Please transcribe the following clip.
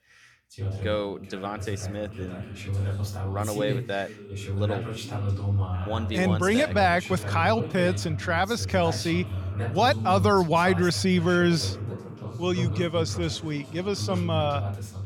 go Devontae Smith and run away with that little one V. And bring stack. it back with Kyle Pitts and Travis Kelsey. What other wide receivers will you give us this week? Give us some uh,